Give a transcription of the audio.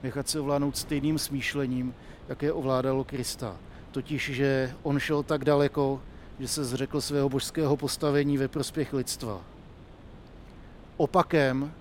Nechat se ovládnout stejným smýšlením, jaké ovládalo Krista. Totiž, že on šel tak daleko, že se zřekl svého božského postavení ve prospěch lidstva. Opakem